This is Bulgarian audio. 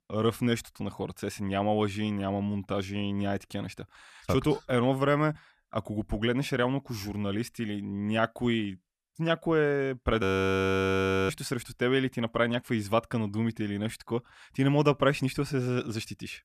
ръв нещото на хората. Се няма лъжи, няма монтажи, няма и е такива неща. Факт. Защото едно време, ако го погледнеш реално като журналист или някой някое предаване, нещо срещу тебе или ти направи някаква извадка на думите или нещо такова, ти не мога да правиш нищо да се защитиш.